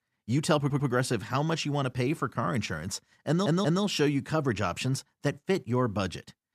You tell Progressive how much you want to pay for car insurance, and they'll show you coverage options that fit your budget.